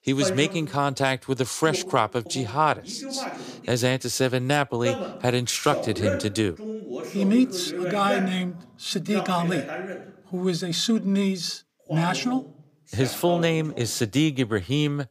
He was making contact with a fresh crop of jihadists, as Antisev and Napoli had instructed him to do. He meets a guy named Sadiq Ali, who is a Sudanese national. His full name is Sadiq Ibrahim